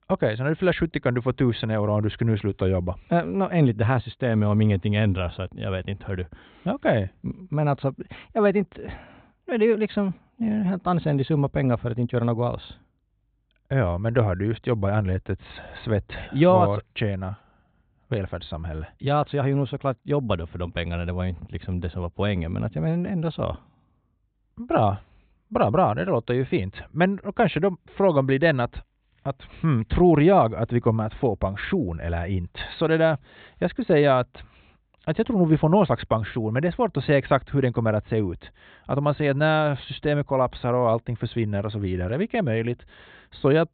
okay, så när du fyller 70 kan du få 1000 euro om du ska nu sluta jobba? Uh, no, enligt det här systemet, om ingenting ändras. Att, jag vet inte. Hör du. Okay. Men alltså, jag vet inte. Det är det ju liksom det är en helt ansenlig summa pengar för att inte göra något alls. Ja, men då har du jobbat i anletets svett ja, och alltså, tjäna välfärdssamhälle. Ja, alltså jag har ju nog såklart jobbat då för de pengarna. Det var ju inte liksom det som var poängen. Men att jag ändå så. Bra, bra, bra. Det låter ju fint. Men då kanske de, frågan blir den att, att hmm, tror jag att vi kommer att få pension eller inte? Så det där, jag skulle säga att att jag tror nog vi får någon slags pension, men det är svårt att se exakt hur den kommer att se ut. Att om man säger att när systemet kollapsar och allting försvinner och så vidare, vilket är möjligt, så jag